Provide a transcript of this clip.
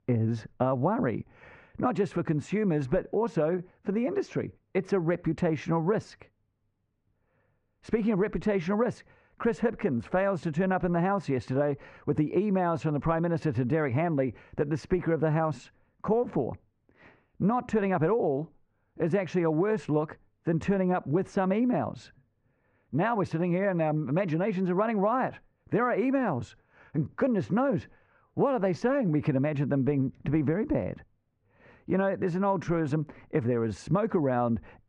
is a worry, not just for consumers, but also for the industry. It's a reputational risk. Speaking of reputational risk, Chris Hipkins fails to turn up in the House yesterday with the emails from the Prime Minister to Derek Hanley that the Speaker of the House called for. Not turning up at all is actually a worse look than turning up with some emails. Now we're sitting here and our imaginations are running riot. There are emails. And goodness knows, what are they saying? We can imagine them being to be very bad. You know, there's an old truism if there is smoke around,